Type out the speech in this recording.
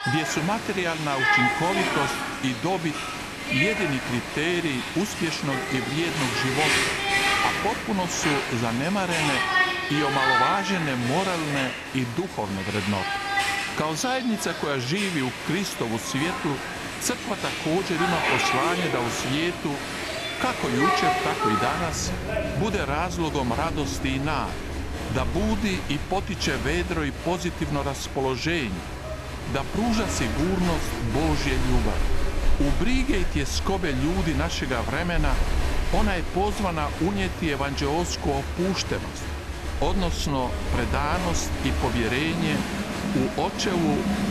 gdje su materijalna učinkovitost i dobit jedini kriteriji uspješnog i vrijednog života, a potpuno su zanemarene i omalovažene moralne i duhovne vrednote. Kao zajednica koja živi u Kristovu svjetlu, crkva također ima poslanje da u svijetu kako jučer, tako i danas, bude razlogom radosti i nade, da budi i potiče vedro i pozitivno raspoloženje, da pruža sigurnost Božje ljubavi. U brige i tjeskobe ljudi našega vremena ona je pozvana unijeti evanđeosku opuštenost, odnosno predanost i povjerenje u očevu